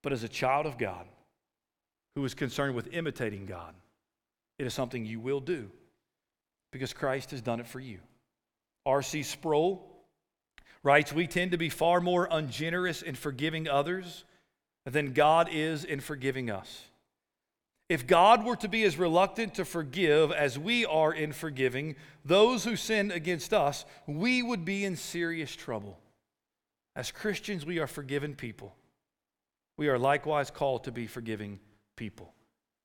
But as a child of God who is concerned with imitating God, it is something you will do. Because Christ has done it for you. R.C. Sproul writes We tend to be far more ungenerous in forgiving others than God is in forgiving us. If God were to be as reluctant to forgive as we are in forgiving those who sin against us, we would be in serious trouble. As Christians, we are forgiven people. We are likewise called to be forgiving people.